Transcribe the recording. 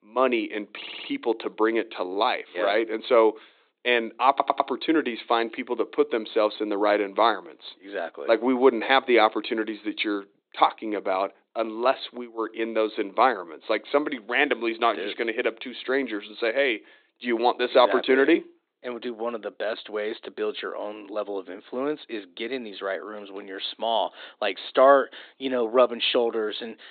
money and people to bring it to life yeah. right and so and opportunities find people that put themselves in the right environments. Exactly. Like, we wouldn't have the opportunities that you're talking about unless we were in those environments. Like, somebody randomly is not Dude. just gonna hit up two strangers and say, hey, do you want this exactly. opportunity? And we we'll do one of the best ways to build your own level of influence is get in these right rooms when you're small. Like start, you know, rubbing shoulders and